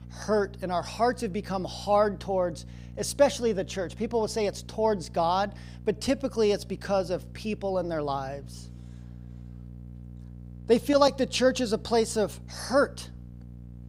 Hurt and our hearts have become hard towards, especially the church. People will say it's towards God, but typically it's because of people in their lives. They feel like the church is a place of hurt,